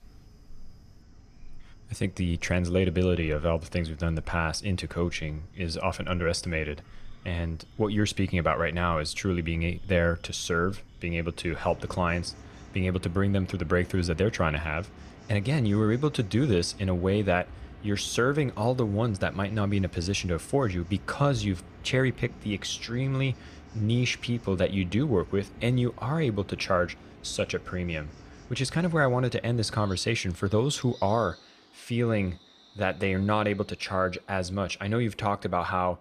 I think the translatability of all the things we've done in the past into coaching is often underestimated. And what you're speaking about right now is truly being a- there to serve, being able to help the clients, being able to bring them through the breakthroughs that they're trying to have. And again, you were able to do this in a way that you're serving all the ones that might not be in a position to afford you because you've cherry picked the extremely niche people that you do work with and you are able to charge such a premium, which is kind of where I wanted to end this conversation for those who are feeling. That they are not able to charge as much. I know you've talked about how